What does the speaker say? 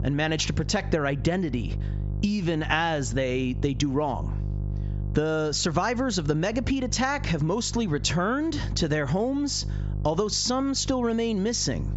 and manage to protect their identity even as they, they do wrong. The survivors of the Megapede attack have mostly returned to their homes, although some still remain missing,